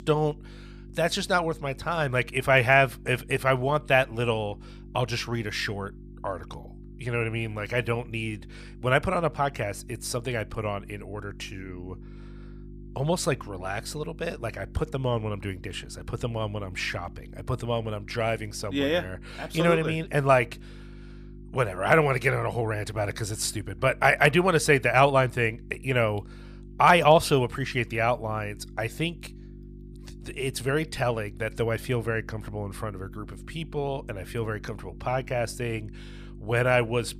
don't that's just not worth my time like if i have if if i want that little i'll just read a short article you know what i mean like i don't need when i put on a podcast it's something i put on in order to almost like relax a little bit like i put them on when i'm doing dishes i put them on when i'm shopping i put them on when i'm driving somewhere yeah, absolutely. you know what i mean and like whatever i don't want to get on a whole rant about it because it's stupid but i i do want to say the outline thing you know i also appreciate the outlines i think it's very telling that though I feel very comfortable in front of a group of people and I feel very comfortable podcasting, when I was